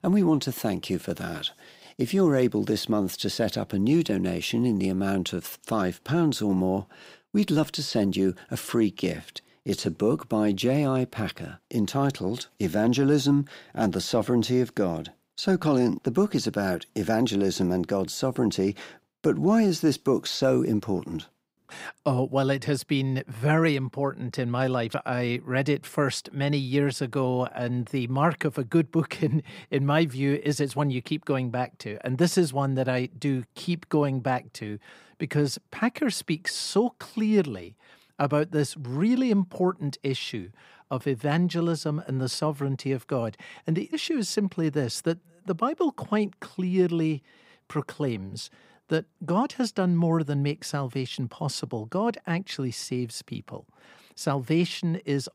and we want to thank you for that. If you're able this month to set up a new donation in the amount of £5 or more, we'd love to send you a free gift. It's a book by J.I. Packer entitled Evangelism and the Sovereignty of God. So, Colin, the book is about evangelism and God's sovereignty, but why is this book so important? oh well it has been very important in my life i read it first many years ago and the mark of a good book in in my view is it's one you keep going back to and this is one that i do keep going back to because packer speaks so clearly about this really important issue of evangelism and the sovereignty of god and the issue is simply this that the bible quite clearly proclaims that God has done more than make salvation possible. God actually saves people. Salvation is